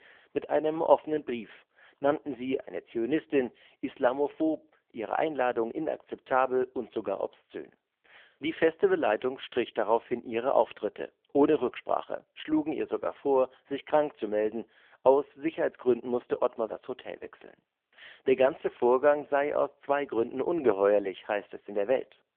mit einem offenen Brief, nannten sie eine Zionistin, islamophob, ihre Einladung inakzeptabel und sogar obszön. Die feste Beleitung strich daraufhin ihre Auftritte, ohne Rücksprache, schlugen ihr sogar vor, sich krank zu melden. Aus Sicherheitsgründen musste Ottmar das Hotel wechseln. Der ganze Vorgang sei aus zwei Gründen ungeheuerlich, heißt es in der Welt.